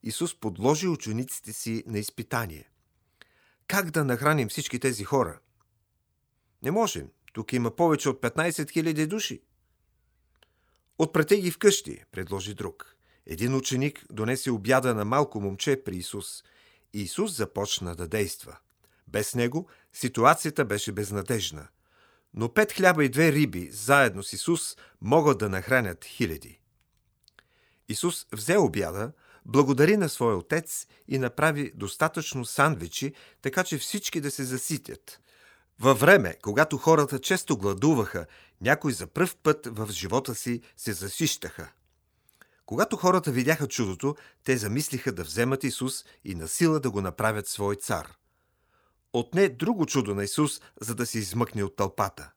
Исус подложи учениците Си на изпитание. Как да нахраним всички тези хора? Не можем. Тук има повече от 15 000 души. Отпрати ги вкъщи, предложи друг. Един ученик донесе обяда на малко момче при Исус. Исус започна да действа. Без него ситуацията беше безнадежна. Но пет хляба и две риби заедно с Исус могат да нахранят хиляди. Исус взе обяда, благодари на своя Отец и направи достатъчно сандвичи, така че всички да се заситят. Във време, когато хората често гладуваха, някой за пръв път в живота си се засищаха. Когато хората видяха чудото, те замислиха да вземат Исус и насила да го направят Свой цар. Отне друго чудо на Исус, за да се измъкне от тълпата.